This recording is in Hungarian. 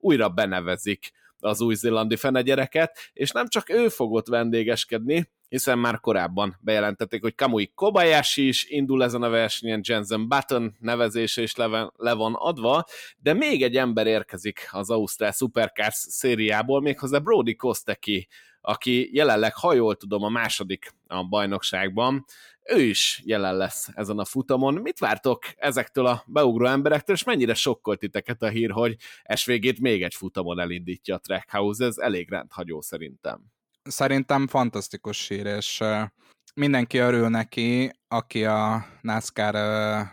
újra benevezik az új zélandi fenegyereket, és nem csak ő fogott vendégeskedni, hiszen már korábban bejelentették, hogy Kamui Kobayashi is indul ezen a versenyen, Jensen Button nevezése is le van adva, de még egy ember érkezik az Ausztrál Supercars szériából, méghozzá Brody Kosteki, aki jelenleg, ha jól tudom, a második a bajnokságban, ő is jelen lesz ezen a futamon. Mit vártok ezektől a beugró emberektől, és mennyire sokkolt titeket a hír, hogy esvégét még egy futamon elindítja a Trackhouse, ez elég hagyó szerintem szerintem fantasztikus sír, és uh, mindenki örül neki, aki a NASCAR uh,